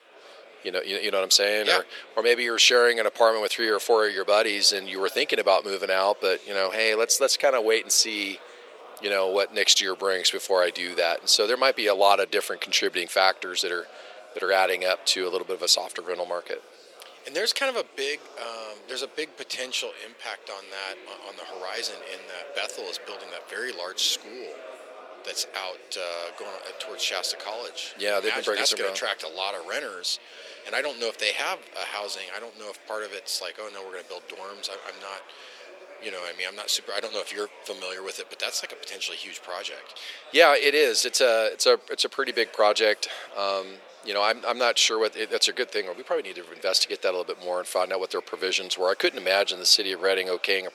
you know you you know what i'm saying yeah. or or maybe you're sharing an apartment with three or four of your buddies and you were thinking about moving out but you know hey let's let's kind of wait and see you know what next year brings before I do that, and so there might be a lot of different contributing factors that are that are adding up to a little bit of a softer rental market. And there's kind of a big, um, there's a big potential impact on that on the horizon in that Bethel is building that very large school that's out uh, going on towards Shasta College. Yeah, they've Imagine, been bringing some. That's going to attract a lot of renters, and I don't know if they have a housing. I don't know if part of it's like, oh no, we're going to build dorms. I, I'm not. You know, I mean, I'm not super. I don't know if you're familiar with it, but that's like a potentially huge project. Yeah, it is. It's a it's a it's a pretty big project. Um, you know, I'm I'm not sure what it, that's a good thing, or we probably need to investigate that a little bit more and find out what their provisions were. I couldn't imagine the city of Reading okaying a